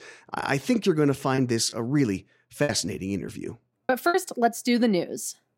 I think you're going to find this a really fascinating interview. But first, let's do the news.